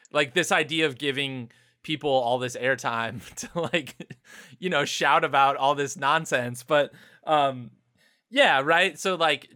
like this idea of giving people all this airtime to like you know shout about all this nonsense but um yeah right so like